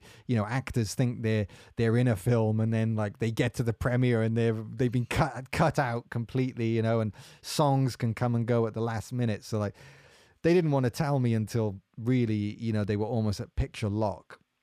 you know actors think they're they're in a film, and then like they get to the premiere and they've they've been cut cut out completely, you know, and songs can come and go at the last minute, so like they didn't want to tell me until really, you know, they were almost at picture lock,